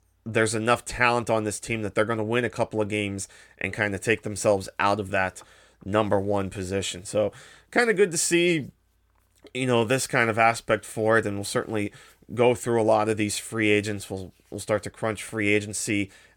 there's enough talent on this team that they're going to win a couple of games and kind of take themselves out of that number one position so kind of good to see you know this kind of aspect for it and we'll certainly go through a lot of these free agents we'll, we'll start to crunch free agency